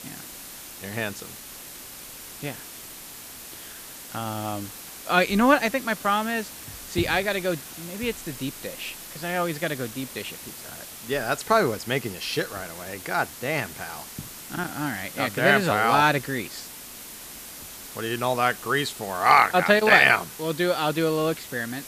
yeah. You're handsome. Yeah. Um, uh, you know what? I think my problem is. See, I gotta go. Maybe it's the deep dish because I always gotta go deep dish at Pizza Hut. Yeah, that's probably what's making you shit right away. God damn, pal. Uh, all right. Yeah, because there's a lot of grease. What are you doing all that grease for? Oh, I'll God tell you damn. what. We'll do. I'll do a little experiment,